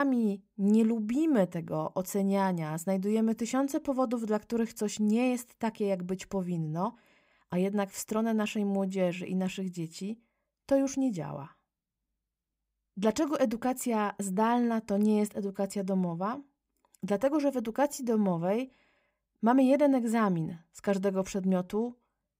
nie lubimy tego oceniania? Znajdujemy tysiące powodów, dla których coś nie jest takie, jak być powinno, a jednak w stronę naszej młodzieży i naszych dzieci to już nie działa. Dlaczego edukacja zdalna to nie jest edukacja domowa? Dlatego, że w edukacji domowej mamy jeden egzamin z każdego przedmiotu,